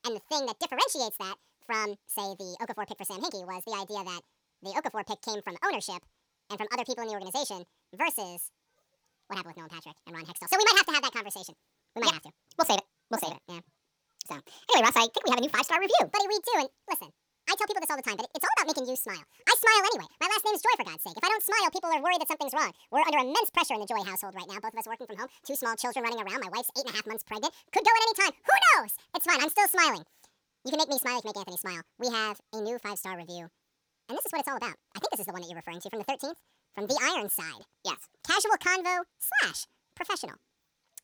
And the thing that differentiates that from, say, the Okafor pick for Sam Hinkie was the idea that the Okafor pick came from ownership, and from other people in the organization, versus. What happened with Nolan Patrick and Ron Hextall? So we might have to have that conversation. We might yep. have to. We'll save it. We'll, we'll save, save it. it. Yeah. So, anyway, Ross, I think we have a new five star review, buddy. We do. And listen, I tell people this all the time, but it, it's all about making you smile i smile anyway my last name's joy for god's sake if i don't smile people are worried that something's wrong we're under immense pressure in the joy household right now both of us working from home two small children running around my wife's eight and a half months pregnant could go at any time who knows it's fine i'm still smiling you can make me smile you can make anthony smile we have a new five star review and this is what it's all about i think this is the one that you're referring to from the 13th from the Iron Side, yes. Casual convo slash professional. Uh,